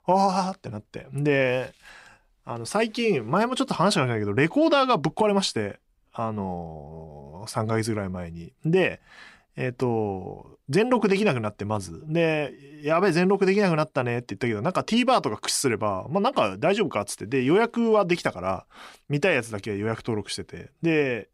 よ。ああってなって。で、あの、最近、前もちょっと話がかかるけど、レコーダーがぶっ壊れまして、あのー、3ヶ月ぐらい前に。で、えっ、ー、と、全録できなくなって、まず。で、やべえ、全録できなくなったねって言ったけど、なんか T バーとか駆使すれば、まあ、なんか大丈夫かっつって。で、予約はできたから、見たいやつだけは予約登録してて。で